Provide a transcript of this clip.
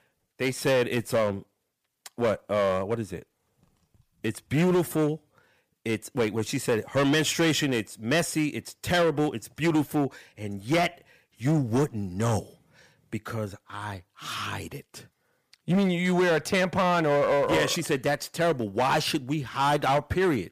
They said it's um what? Uh what is it? It's beautiful. It's, wait, what well, she said, her menstruation, it's messy, it's terrible, it's beautiful, and yet you wouldn't know because I hide it. You mean you wear a tampon or, or, or? Yeah, she said, that's terrible. Why should we hide our